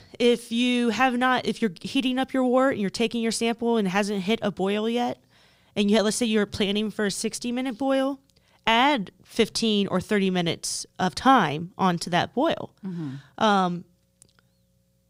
if you have not if you're heating up your wort and you're taking your sample and it hasn't hit a boil yet and you have, let's say you're planning for a 60 minute boil add 15 or 30 minutes of time onto that boil mm-hmm. um,